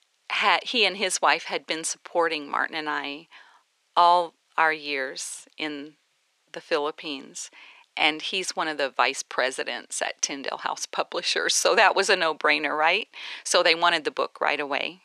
had, he and his wife had been supporting Martin and I all our years in the Philippines and he's one of the vice presidents at tyndale house publishers so that was a no-brainer right so they wanted the book right away